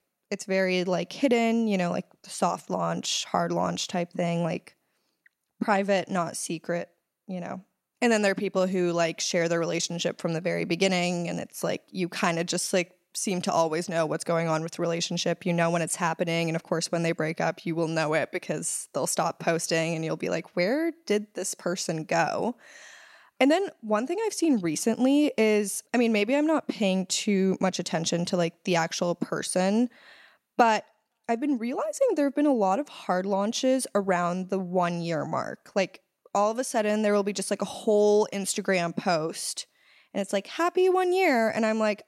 it's very like hidden you know like soft launch hard launch type thing like private not secret you know and then there are people who like share the relationship from the very beginning and it's like you kind of just like seem to always know what's going on with the relationship you know when it's happening and of course when they break up you will know it because they'll stop posting and you'll be like where did this person go and then one thing i've seen recently is i mean maybe i'm not paying too much attention to like the actual person but i've been realizing there have been a lot of hard launches around the one year mark like all of a sudden there will be just like a whole instagram post and it's like happy one year and i'm like